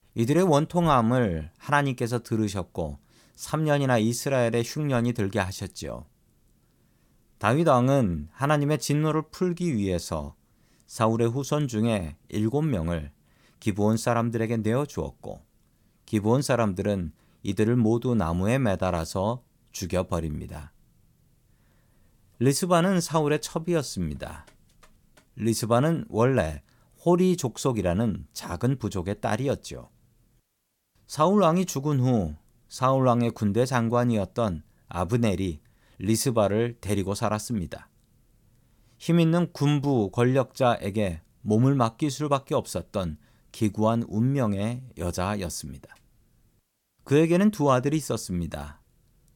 이들의 원통함을 하나님께서 들으셨고 3년이나 이스라엘의 흉년이 들게 하셨죠 다윗 왕은 하나님의 진노를 풀기 위해서 사울의 후손 중에 일곱 명을 기부온 사람들에게 내어주었고 기부온 사람들은 이들을 모두 나무에 매달아서 죽여버립니다. 리스바는 사울의 첩이었습니다. 리스바는 원래 호리 족속이라는 작은 부족의 딸이었죠. 사울왕이 죽은 후 사울왕의 군대 장관이었던 아브넬이 리스바를 데리고 살았습니다. 힘있는 군부 권력자에게 몸을 맡길 수밖에 없었던 기구한 운명의 여자였습니다. 그에게는 두 아들이 있었습니다.